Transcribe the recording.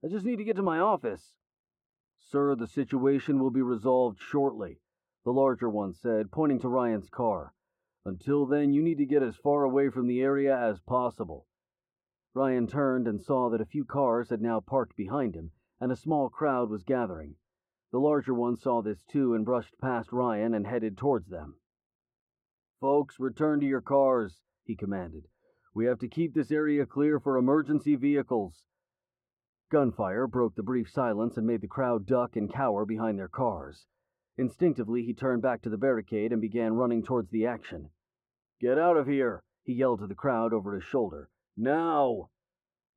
I just need to get to my office. Sir, the situation will be resolved shortly, the larger one said, pointing to Ryan's car. Until then, you need to get as far away from the area as possible. Ryan turned and saw that a few cars had now parked behind him, and a small crowd was gathering. The larger one saw this too and brushed past Ryan and headed towards them. Folks, return to your cars, he commanded. We have to keep this area clear for emergency vehicles. Gunfire broke the brief silence and made the crowd duck and cower behind their cars. Instinctively, he turned back to the barricade and began running towards the action. Get out of here! he yelled to the crowd over his shoulder. Now!